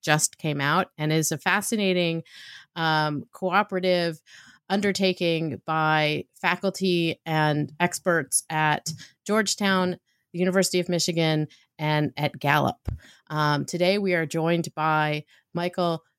just came out, and is a fascinating, um, cooperative undertaking by faculty and experts at Georgetown, the University of Michigan, and at Gallup. Um, today, we are joined by Michael